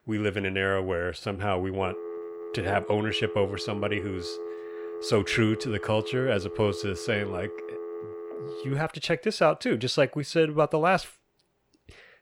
we live in an era where somehow we want to have ownership over somebody who's so true to the culture as opposed to saying like you have to check this out too just like we said about the last